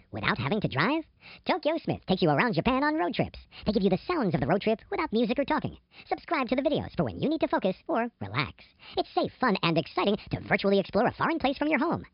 without having to drive? tokyo smith takes you around japan on road trips they give you the sounds of the road trip without music or talking subscribe to the videos for when you need to focus or relax it's safe fun and exciting to virtually explore a foreign place from your home